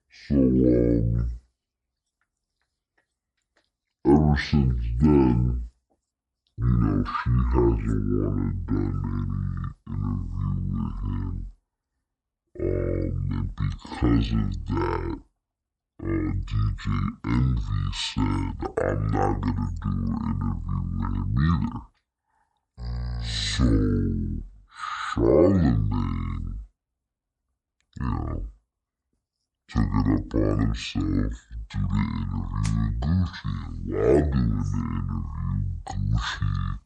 So um, ever since then, you know, she hasn't wanted done any interview with him, um, and because of that. Uh, DJ Envy said, "I'm not gonna do an interview with him either." Mm. So Charlemagne, you know, took it upon himself to do the interview with Gucci, and while doing the interview, Gucci